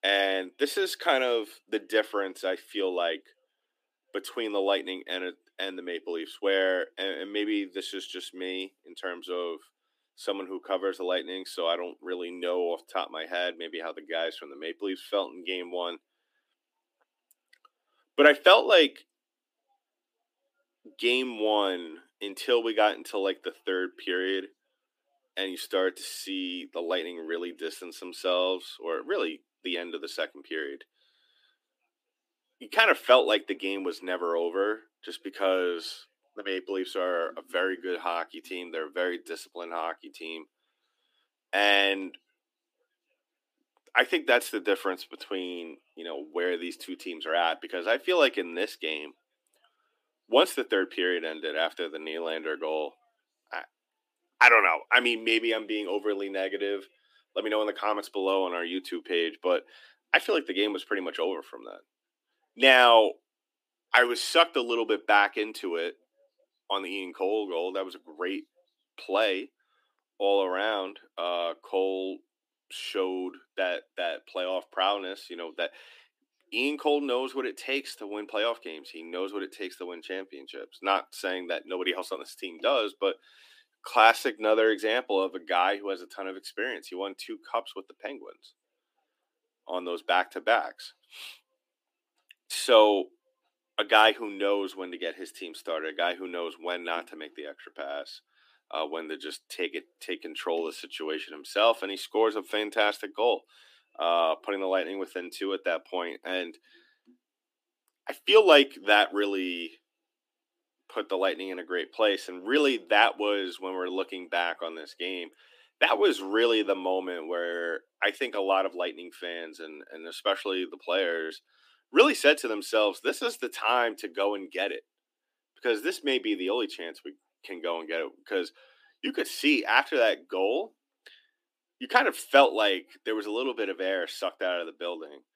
and this is kind of the difference i feel like between the lightning and and the maple leafs where and maybe this is just me in terms of someone who covers the lightning so i don't really know off the top of my head maybe how the guys from the maple leafs felt in game one but i felt like game one until we got into like the third period and you start to see the lightning really distance themselves or really the end of the second period, you kind of felt like the game was never over just because the Maple Leafs are a very good hockey team. They're a very disciplined hockey team. And I think that's the difference between, you know, where these two teams are at. Because I feel like in this game, once the third period ended after the Nylander goal, I, I don't know. I mean, maybe I'm being overly negative. Let me know in the comments below on our YouTube page. But I feel like the game was pretty much over from that. Now I was sucked a little bit back into it on the Ian Cole goal. That was a great play all around. Uh, Cole showed that that playoff proudness. You know that Ian Cole knows what it takes to win playoff games. He knows what it takes to win championships. Not saying that nobody else on this team does, but classic another example of a guy who has a ton of experience he won two cups with the penguins on those back-to-backs so a guy who knows when to get his team started a guy who knows when not to make the extra pass uh when to just take it take control of the situation himself and he scores a fantastic goal uh putting the lightning within two at that point and i feel like that really put the lightning in a great place and really that was when we're looking back on this game that was really the moment where i think a lot of lightning fans and and especially the players really said to themselves this is the time to go and get it because this may be the only chance we can go and get it because you could see after that goal you kind of felt like there was a little bit of air sucked out of the building